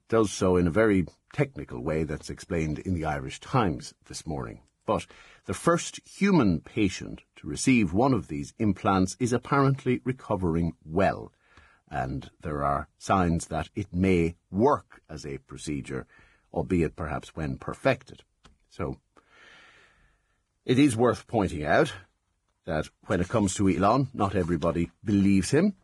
does so in a very technical way that's explained in the Irish Times this morning. But the first human patient to receive one of these implants is apparently recovering well. And there are signs that it may work as a procedure, albeit perhaps when perfected. So, it is worth pointing out that when it comes to Elon, not everybody believes him.